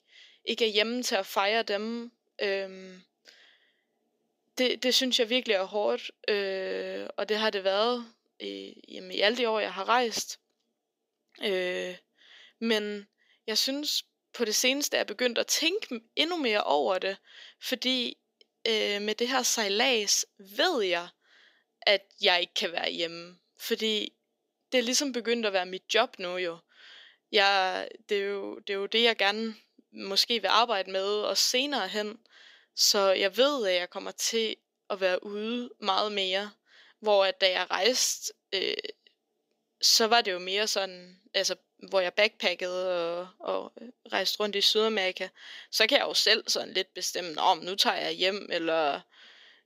ikke er hjemme til at fejre dem. Øh. Det, det synes jeg virkelig er hårdt, øh, og det har det været øh, i, jamen, i alle de år, jeg har rejst. Øh, men jeg synes på det seneste, at jeg er begyndt at tænke endnu mere over det, fordi øh, med det her sejlads ved jeg, at jeg ikke kan være hjemme. Fordi det er ligesom begyndt at være mit job nu jo. Jeg, det, er jo det er jo det, jeg gerne måske vil arbejde med, og senere hen, så jeg ved, at jeg kommer til at være ude meget mere. Hvor at da jeg rejste, øh, så var det jo mere sådan, Altså, hvor jeg backpackede og, og rejste rundt i Sydamerika. Så kan jeg jo selv sådan lidt bestemme, om nu tager jeg hjem, eller